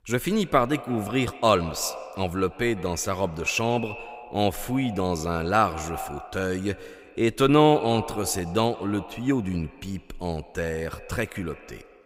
je finis par découvrir Holmes enveloppé dans sa robe de chambre, enfoui dans un large fauteuil, et tenant entre ses dents le tuyau d'une pipe en terre très culottée.